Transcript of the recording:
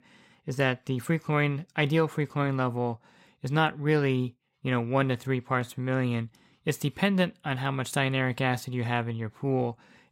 is that the free chlorine ideal free chlorine level is not really you know one to three parts per million. It's dependent on how much cyanuric acid you have in your pool.